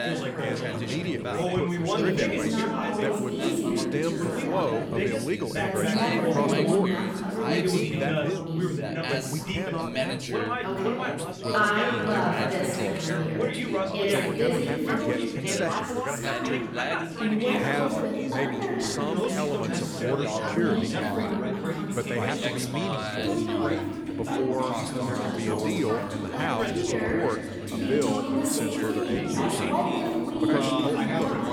and immediately put restrictions that would f- stem the flow of illegal immigration coming across the border. We need that bill, but we cannot pass it with a, with a democrat controlled Senate. So we're going to have to get concessions. We're going to have to have maybe some elements of border security, but they have to be meaningful before there can be a deal in the House to support a bill that would send further aid to Ukraine. Because look,